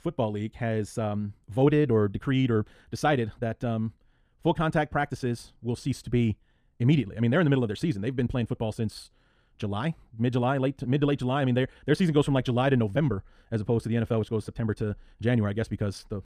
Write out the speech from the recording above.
Football League, has. Um, voted or decreed or decided that um full contact practices will cease to be immediately i mean they're in the middle of their season they've been playing football since july mid july late mid to late july i mean their their season goes from like july to november as opposed to the nfl which goes september to january i guess because the